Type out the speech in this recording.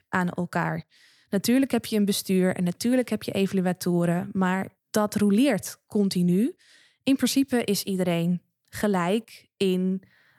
aan elkaar. Natuurlijk heb je een bestuur en natuurlijk heb je evaluatoren, maar dat roleert continu. In principe is iedereen gelijk in